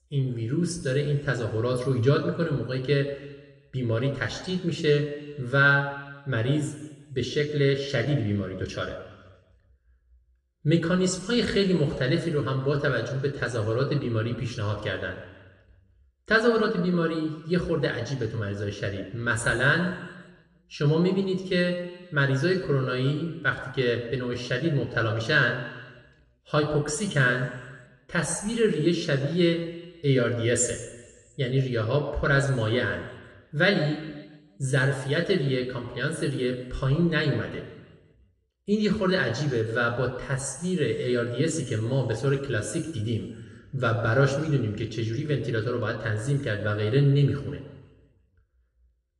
این ویروس داره این تظاهرات رو ایجاد میکنه موقعی که بیماری تشدید میشه و مریض به شکل شدید بیماری دچاره. مکانیسم های خیلی مختلفی رو هم با توجه به تظاهرات بیماری پیشنهاد کردند. تظاهرات بیماری یه خورده عجیبه تو مریضای شدید مثلا شما میبینید که مریضای کرونایی وقتی که به نوع شدید مبتلا میشن هایپوکسیکن تصویر ریه شبیه ARDS یعنی ریهها پر از مایه هن. ولی ظرفیت ریه کامپلیانس ریه پایین نیومده این یه خورده عجیبه و با تصویر ARDSی که ما به صور کلاسیک دیدیم و براش میدونیم که چجوری ونتیلاتور رو باید تنظیم کرد و غیره نمیخونه.